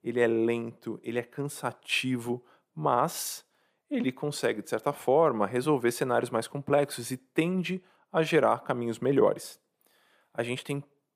ele é lento, ele é cansativo, mas ele consegue, de certa forma, resolver cenários mais complexos e tende a gerar caminhos melhores. A gente tem